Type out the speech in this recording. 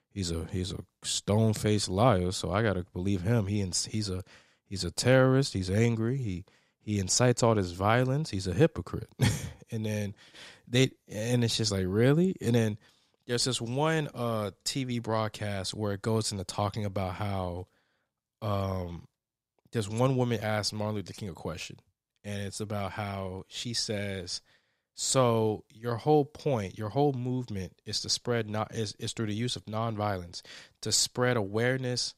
he's a he's a stone faced liar. So I got to believe him. He's ins- he's a he's a terrorist. He's angry. He he incites all this violence. He's a hypocrite. and then they and it's just like really. And then there's this one uh TV broadcast where it goes into talking about how, um. There's one woman asked Martin Luther King a question and it's about how she says so your whole point your whole movement is to spread not is, is through the use of nonviolence to spread awareness